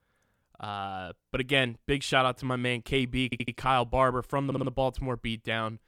Uh, but again, big shout-out to my man KB, Kyle Barber, from the Baltimore Beatdown,